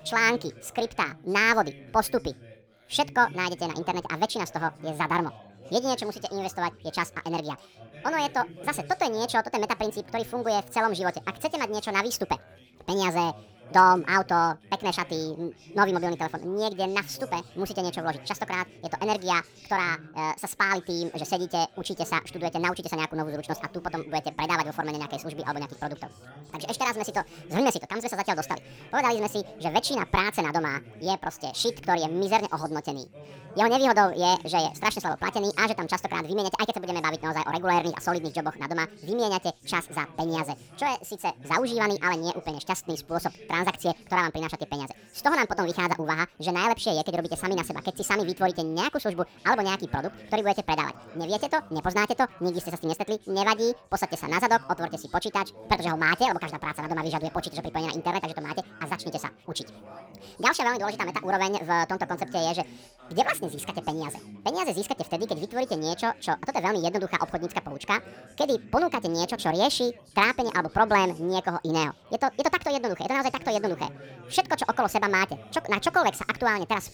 články, skriptá, návody, postupy. Všetko nájdete na internete a väčšina z toho je zadarmo. Jediné, čo musíte investovať, je čas a energia. Ono je to Zase, toto je niečo, toto je metaprincíp, ktorý funguje v celom živote. Ak chcete mať niečo na výstupe, peniaze, dom, auto, pekné šaty, nový mobilný telefon, niekde na vstupe musíte niečo vložiť. Častokrát je to energia, ktorá sa spáli tým, že sedíte, učíte sa, študujete, naučíte sa nejakú novú zručnosť a tu potom budete predávať vo forme nejakej služby alebo nejakých produktov. Takže ešte raz sme si to, zhrňme si to, kam sme sa zatiaľ dostali. Povedali sme si, že väčšina práce na doma je proste šit, ktorý je mizerne ohodnotený. Jeho nevýhodou je, že je strašne slaboplatený platený a že tam častokrát vymieňate, aj keď sa budeme baviť naozaj o regulérnych a solidných joboch na doma, vymieňate čas za peniaze. Čo je síce zaužívaný, ale nie úplne šťastný spôsob transakcie, ktorá vám prináša tie peniaze. Z toho nám potom vychádza úvaha, že najlepšie je, keď robíte sami na seba, keď si sami vytvoríte nejakú službu alebo nejaký produkt, ktorý budete predávať. Neviete to, nepoznáte to, nikdy ste sa s tým nestretli, nevadí, posadte sa na zadok, otvorte si počítač, pretože ho máte, lebo každá práca na doma vyžaduje počítač, že pripojenie na internet, takže to máte a začnite sa učiť. Ďalšia veľmi dôležitá meta úroveň v tomto koncepte je, že kde vlastne získate peniaze. Peniaze získate vtedy, keď vytvoríte niečo, čo, a toto je veľmi jednoduchá obchodnícka poučka, kedy ponúkate niečo, čo rieši trápenie alebo problém niekoho iného. Je to, je to takto jednoduché, je to naozaj takto jednoduché. Všetko, čo okolo seba máte, čo, na čokoľvek sa aktuálne teraz